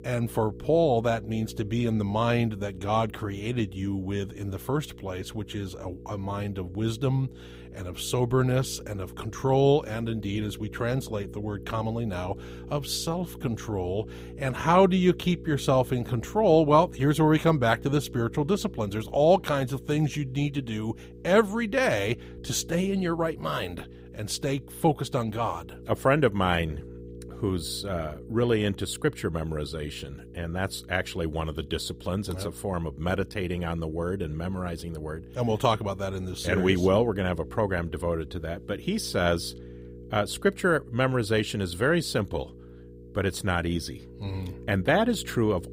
And for Paul, that means to be in the mind that God created you with in the first place, which is a, a mind of wisdom and of soberness and of control. And indeed, as we translate the word commonly now, of self control. And how do you keep yourself in control? Well, here's where we come back to the spiritual disciplines. There's all kinds of things you need to do every day to stay in your right mind and stay focused on God. A friend of mine. Who's uh, really into scripture memorization, and that's actually one of the disciplines. It's right. a form of meditating on the word and memorizing the word. And we'll talk about that in this. Series. And we will. We're going to have a program devoted to that. But he says, uh, scripture memorization is very simple, but it's not easy. Mm-hmm. And that is true of